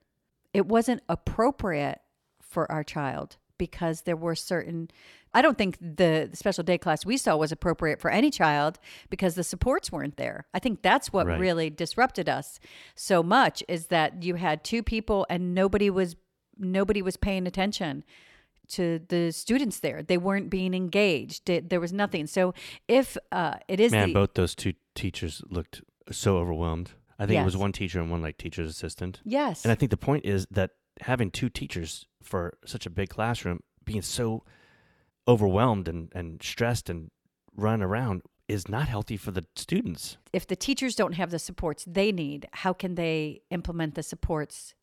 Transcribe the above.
it wasn't appropriate for our child because there were certain I don't think the special day class we saw was appropriate for any child because the supports weren't there. I think that's what right. really disrupted us so much is that you had two people and nobody was nobody was paying attention to the students there. They weren't being engaged. There was nothing. So if uh it is Man the, both those two teachers looked so overwhelmed. I think yes. it was one teacher and one like teacher's assistant. Yes. And I think the point is that Having two teachers for such a big classroom being so overwhelmed and, and stressed and run around is not healthy for the students. If the teachers don't have the supports they need, how can they implement the supports